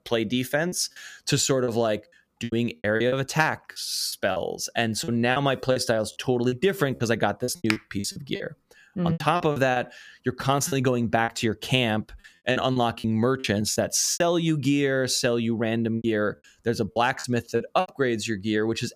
play defense to sort of like, doing area of attack spells. And so now my playstyle is totally different cuz I got this new piece of gear. Mm. On top of that, you're constantly going back to your camp and unlocking merchants that sell you gear, sell you random gear. There's a blacksmith that upgrades your gear, which is